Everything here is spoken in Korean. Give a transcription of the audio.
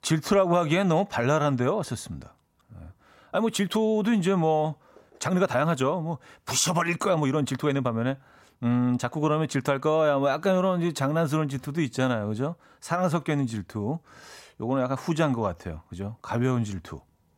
질투라고 하기엔 너무 발랄한데요? 어셨습니다. 네. 아, 뭐, 질투도 이제 뭐, 장르가 다양하죠. 뭐, 부셔버릴 거야. 뭐, 이런 질투가 있는 반면에, 음, 자꾸 그러면 질투할 거야. 뭐, 약간 이런 이제 장난스러운 질투도 있잖아요. 그죠? 사랑 섞여 있는 질투. 요거는 약간 후자인 것 같아요. 그죠? 가벼운 질투. 예.